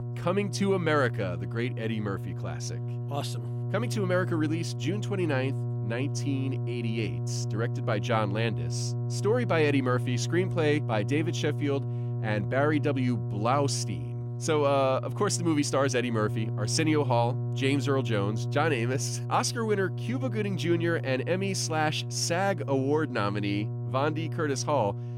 Coming to America, the great Eddie Murphy classic. Awesome. Coming to America, released June 29th, 1988, directed by John Landis. Story by Eddie Murphy, screenplay by David Sheffield and barry w blaustein so uh, of course the movie stars eddie murphy arsenio hall james earl jones john amos oscar winner cuba gooding jr and emmy slash sag award nominee vondi curtis hall